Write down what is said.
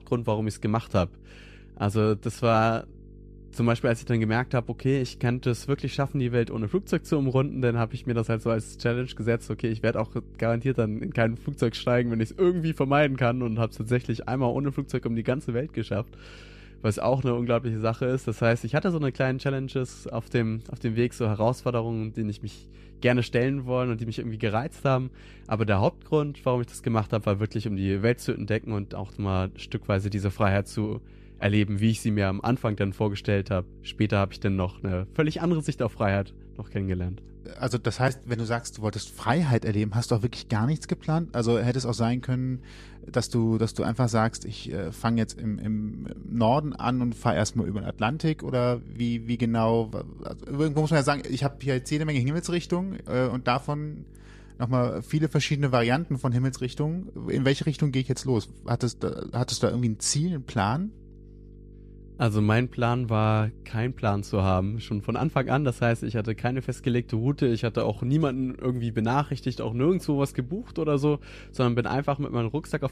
warum ich es gemacht habe. Also das war zum Beispiel, als ich dann gemerkt habe, okay, ich könnte es wirklich schaffen, die Welt ohne Flugzeug zu umrunden, dann habe ich mir das halt so als Challenge gesetzt, okay, ich werde auch garantiert dann in kein Flugzeug steigen, wenn ich es irgendwie vermeiden kann und habe tatsächlich einmal ohne Flugzeug um die ganze Welt geschafft was auch eine unglaubliche Sache ist. Das heißt, ich hatte so eine kleinen Challenges auf dem auf dem Weg so Herausforderungen, denen ich mich gerne stellen wollte und die mich irgendwie gereizt haben. Aber der Hauptgrund, warum ich das gemacht habe, war wirklich, um die Welt zu entdecken und auch mal Stückweise diese Freiheit zu erleben, wie ich sie mir am Anfang dann vorgestellt habe. Später habe ich dann noch eine völlig andere Sicht auf Freiheit noch kennengelernt. Also, das heißt, wenn du sagst, du wolltest Freiheit erleben, hast du auch wirklich gar nichts geplant? Also hätte es auch sein können, dass du, dass du einfach sagst, ich äh, fange jetzt im, im Norden an und fahre erstmal über den Atlantik? Oder wie, wie genau? Irgendwo also, muss man ja sagen, ich habe hier jetzt jede Menge Himmelsrichtungen äh, und davon nochmal viele verschiedene Varianten von Himmelsrichtungen. In welche Richtung gehe ich jetzt los? Hattest da, hat du da irgendwie ein Ziel, einen Plan? Also mein Plan war kein Plan zu haben. Schon von Anfang an. Das heißt, ich hatte keine festgelegte Route. Ich hatte auch niemanden irgendwie benachrichtigt, auch nirgendwo was gebucht oder so, sondern bin einfach mit meinem Rucksack